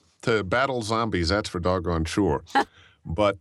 to battle zombies that's for doggone sure but